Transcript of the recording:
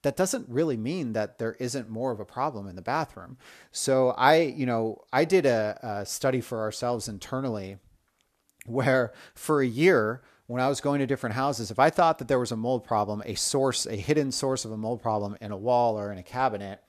that doesn't really mean that there isn't more of a problem in the bathroom so i you know i did a, a study for ourselves internally where for a year when i was going to different houses if i thought that there was a mold problem a source a hidden source of a mold problem in a wall or in a cabinet